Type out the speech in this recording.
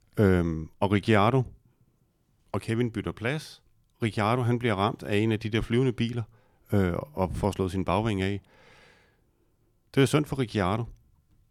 og Ricciardo og Kevin bytter plads. Ricciardo, han bliver ramt af en af de der flyvende biler uh, og får slået sin bagving af. Det er synd for Ricciardo